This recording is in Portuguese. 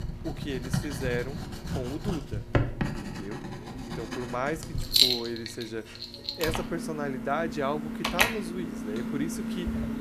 o que eles fizeram com o Duda. Entendeu? Então, por mais que tipo, ele seja. Essa personalidade é algo que está nos Weasley. É por isso que